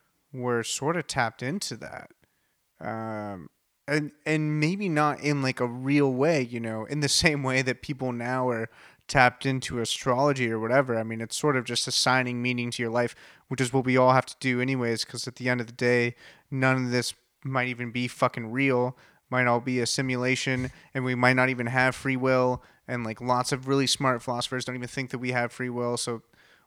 were sort of tapped into that. Um, and, and maybe not in like a real way, you know, in the same way that people now are tapped into astrology or whatever. I mean, it's sort of just assigning meaning to your life, which is what we all have to do, anyways, because at the end of the day, none of this might even be fucking real, might all be a simulation and we might not even have free will and like lots of really smart philosophers don't even think that we have free will so